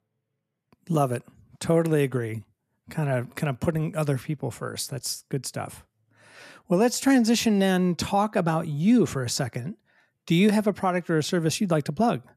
Love it. Totally agree. Kind of kind of putting other people first. That's good stuff. Well, let's transition and talk about you for a second. Do you have a product or a service you'd like to plug?